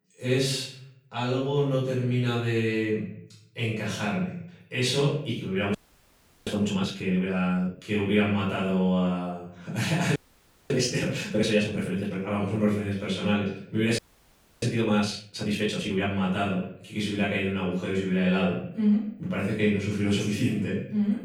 Es algo no termina de encajarme. Eso, y que me hubiera gustado mucho más que le hubiera, que hubieran matado a, a Lester, pero eso ya son preferencias, a lo mejor son preferencias personales. Me hubiera sentido más satisfecho si lo hubieran matado que que se hubiera caído en un agujero y se hubiera helado. Uh-huh. Me parece que no sufrió lo suficiente uh-huh.